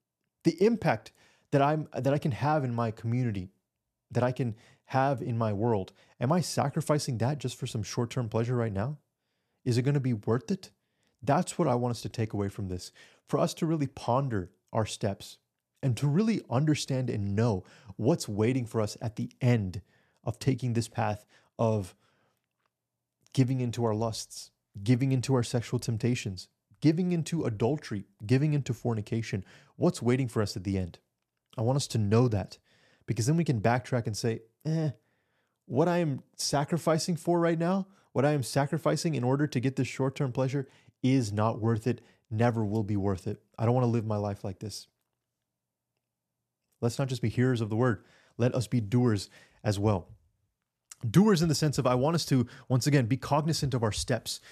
The impact that I'm that I can have in my community, that I can have in my world. Am I sacrificing that just for some short-term pleasure right now? Is it going to be worth it? That's what I want us to take away from this, for us to really ponder our steps and to really understand and know what's waiting for us at the end of taking this path of giving into our lusts, giving into our sexual temptations, giving into adultery, giving into fornication, what's waiting for us at the end. I want us to know that because then we can backtrack and say, eh, "What I'm sacrificing for right now, what I am sacrificing in order to get this short-term pleasure is not worth it." Never will be worth it. I don't want to live my life like this. Let's not just be hearers of the word. Let us be doers as well. Doers in the sense of I want us to, once again, be cognizant of our steps,